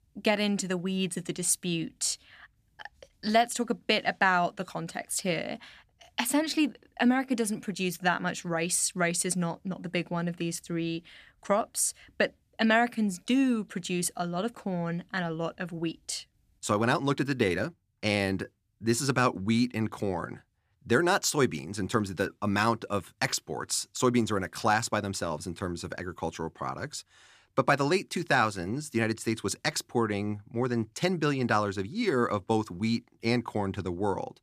get into the weeds of the dispute, let's talk a bit about the context here. Essentially, America doesn't produce that much rice. Rice is not not the big one of these three crops, but Americans do produce a lot of corn and a lot of wheat. So I went out and looked at the data and this is about wheat and corn. They're not soybeans in terms of the amount of exports. Soybeans are in a class by themselves in terms of agricultural products. But by the late 2000s, the United States was exporting more than $10 billion a year of both wheat and corn to the world.